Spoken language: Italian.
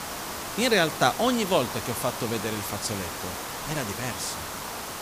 In realtà ogni volta che ho fatto vedere il fazzoletto era diverso.